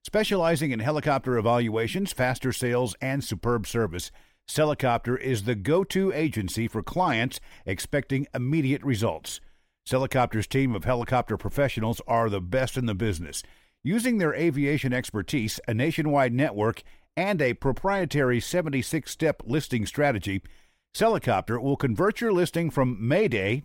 specializing in helicopter evaluations, faster sales, and superb service. Helicopter is the go-to agency for clients expecting immediate results. Helicopter's team of helicopter professionals are the best in the business, using their aviation expertise, a nationwide network. And a proprietary 76 step listing strategy, Selicopter will convert your listing from Mayday